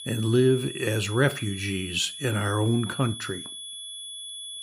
and live as refugees in our own country.